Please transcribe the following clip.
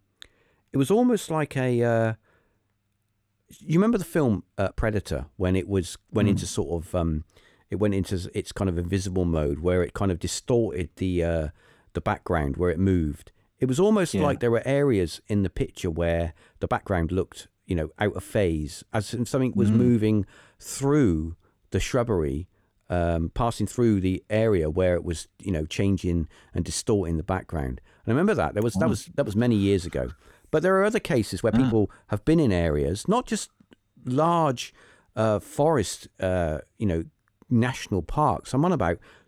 it was almost like a. Uh, you remember the film uh, Predator when it was went mm. into sort of. Um, it went into its kind of invisible mode, where it kind of distorted the uh, the background where it moved. It was almost yeah. like there were areas in the picture where the background looked, you know, out of phase as if something was mm-hmm. moving through the shrubbery, um, passing through the area where it was, you know, changing and distorting the background. And I remember that. There was oh, That nice. was that was many years ago. But there are other cases where uh. people have been in areas, not just large uh, forest, uh, you know, national parks. I'm on about